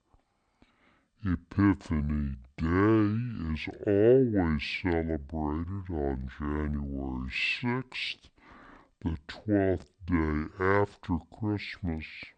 Epiphany Day is always celebrated on January 6th, the 12th day after Christmas.